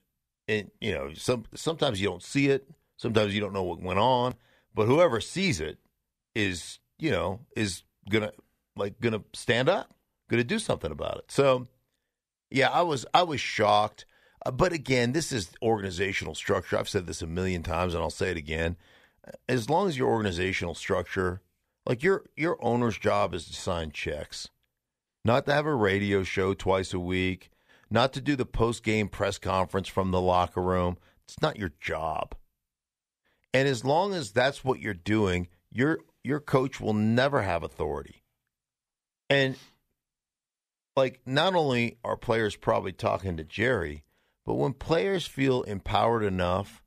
and you know some sometimes you don't see it, sometimes you don't know what went on, but whoever sees it is you know is going to like going to stand up going to do something about it. So yeah, I was I was shocked. Uh, but again, this is organizational structure. I've said this a million times and I'll say it again. As long as your organizational structure, like your your owner's job is to sign checks, not to have a radio show twice a week, not to do the post-game press conference from the locker room, it's not your job. And as long as that's what you're doing, you're your coach will never have authority and like not only are players probably talking to jerry but when players feel empowered enough